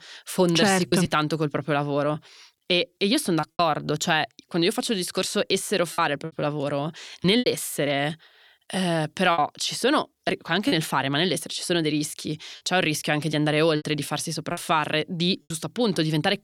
fondersi certo. così tanto col proprio lavoro. E, e io sono d'accordo, cioè quando io faccio il discorso essere o fare il proprio lavoro, nell'essere... Eh, però ci sono, anche nel fare, ma nell'essere, ci sono dei rischi. C'è un rischio anche di andare oltre, di farsi sopraffare, di giusto appunto diventare